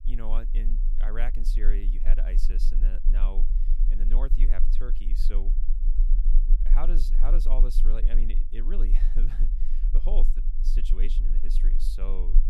you know in Iraq and Syria you had ISIS and the, now in the north you have Turkey so how does how does all this relate really, I mean it really the whole th- situation in the history is so